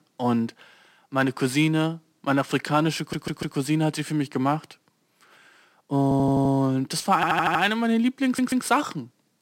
und meine Cousine, meine afrikanische Cousine hat sie für mich gemacht. Und das war eine meiner Lieblingssachen.